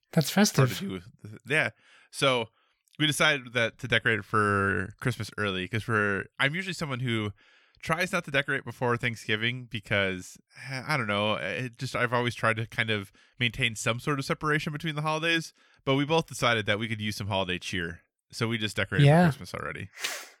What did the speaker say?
that's festive. Sort of, yeah, so we decided that to decorate it for Christmas early because we're. I'm usually someone who tries not to decorate before Thanksgiving because I don't know. It just I've always tried to kind of maintain some sort of separation between the holidays. But we both decided that we could use some holiday cheer so we just decorated yeah. for christmas already